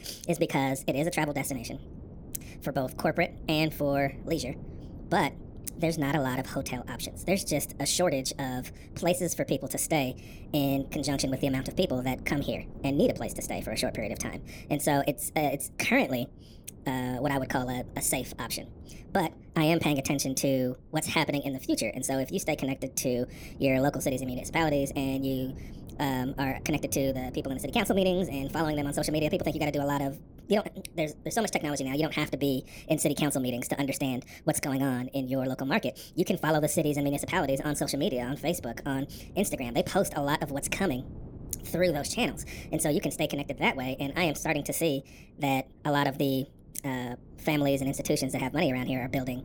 is because it is a travel destination for both corporate. And for leisure, but there's not a lot of hotel options. There's just a shortage of places for people to stay in conjunction with the amount of people that come here and need a place to stay for a short period of time. And so it's uh, it's currently uh, what I would call a, a safe option. But I am paying attention to. What's happening in the future? And so if you stay connected to your local cities and municipalities and you um, are connected to the people in the city council meetings and following them on social media, people think you got to do a lot of. You don't, there's, there's so much technology now. You don't have to be in city council meetings to understand what's going on in your local market. You can follow the cities and municipalities on social media, on Facebook, on Instagram. They post a lot of what's coming through those channels. And so you can stay connected that way. And I am starting to see that a lot of the, uh, Families and institutions that have money around here are building